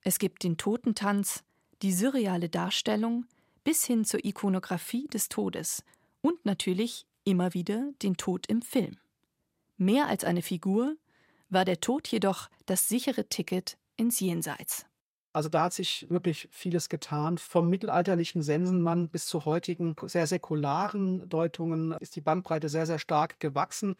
Es gibt den Totentanz, die surreale Darstellung bis hin zur Ikonografie des Todes und natürlich immer wieder den Tod im Film. Mehr als eine Figur war der Tod jedoch das sichere Ticket ins Jenseits. Also da hat sich wirklich vieles getan. Vom mittelalterlichen Sensenmann bis zu heutigen sehr säkularen Deutungen ist die Bandbreite sehr, sehr stark gewachsen.